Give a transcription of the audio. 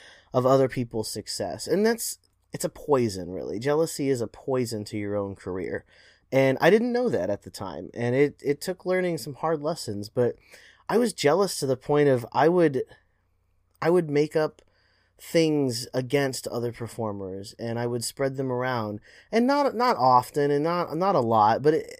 of other people's success and that's it's a poison really jealousy is a poison to your own career and i didn't know that at the time and it, it took learning some hard lessons but i was jealous to the point of i would i would make up things against other performers and i would spread them around and not not often and not not a lot but